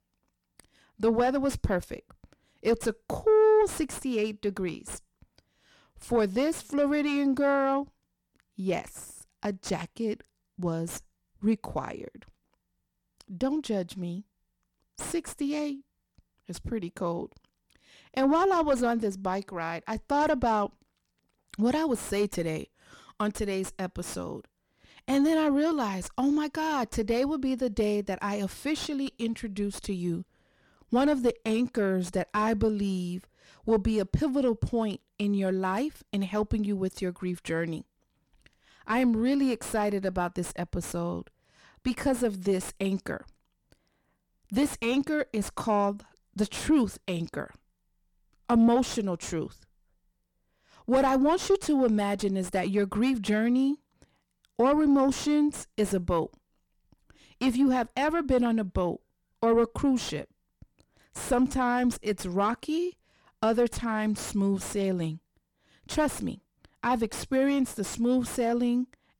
The weather was perfect. It's a cool 68 degrees. For this Floridian girl, yes, a jacket was required. Don't judge me. 68 is pretty cold. And while I was on this bike ride, I thought about what I would say today on today's episode. And then I realized, oh my God, today will be the day that I officially introduce to you one of the anchors that I believe will be a pivotal point in your life in helping you with your grief journey. I am really excited about this episode because of this anchor. This anchor is called the Truth Anchor. Emotional truth. What I want you to imagine is that your grief journey or emotions is a boat. If you have ever been on a boat or a cruise ship, sometimes it's rocky, other times smooth sailing. Trust me, I've experienced the smooth sailing